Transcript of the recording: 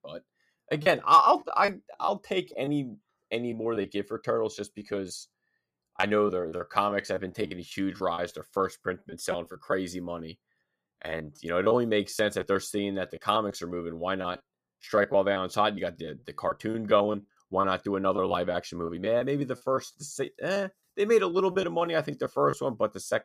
But again, I'll I, I'll take any any more they give for turtles just because I know their their comics have been taking a huge rise. Their first print been selling for crazy money and you know it only makes sense that they're seeing that the comics are moving why not strike while they're on you got the the cartoon going why not do another live action movie man maybe the first eh, they made a little bit of money i think the first one but the